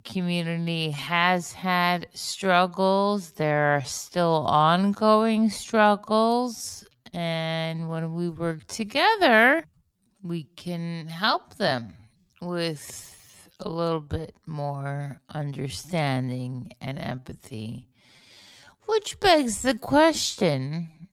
community has had struggles there are still ongoing struggles and when we work together we can help them with a little bit more understanding and empathy which begs the question